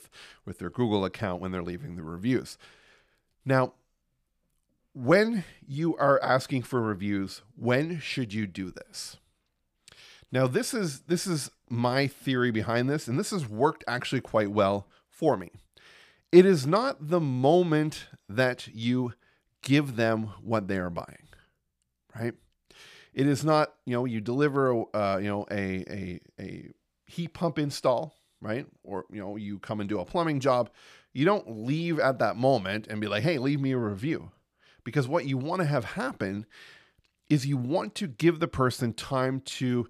with their Google account when they're leaving the reviews. Now, when you are asking for reviews, when should you do this? Now, this is this is my theory behind this, and this has worked actually quite well for me. It is not the moment that you give them what they are buying, right? It is not, you know, you deliver uh, you know, a, a a heat pump install, right? Or, you know, you come and do a plumbing job. You don't leave at that moment and be like, hey, leave me a review. Because what you want to have happen is you want to give the person time to